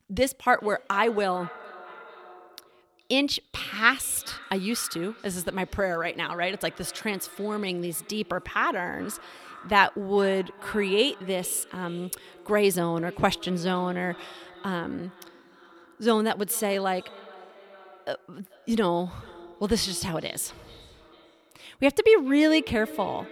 this part where I will Inch past, I used to. This is that my prayer right now, right? It's like this transforming these deeper patterns that would create this um, gray zone or question zone or um, zone that would say like, uh, you know, well, this is just how it is. We have to be really careful.